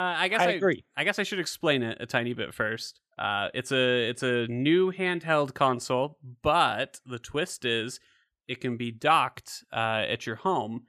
I guess I I, agree. I guess I should explain it a tiny bit first uh, it's a it's a new handheld console but the twist is it can be docked uh, at your home